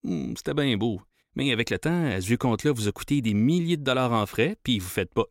Mmh, c'était bien beau, mais avec le temps, à ce compte-là vous a coûté des milliers de dollars en frais, puis vous ne faites pas